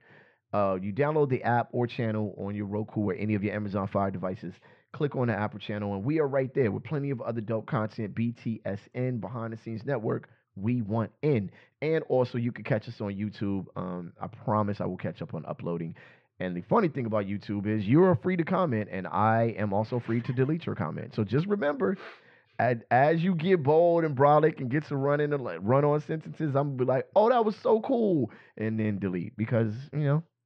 Uh, you download the app or channel on your Roku or any of your Amazon Fire devices. Click on the apple channel, and we are right there with plenty of other dope content. BTSN behind the scenes network we want in and also you can catch us on youtube um i promise i will catch up on uploading and the funny thing about youtube is you're free to comment and i am also free to delete your comment so just remember as, as you get bold and brolic and get to run in and like run-on sentences i'm gonna be like oh that was so cool and then delete because you know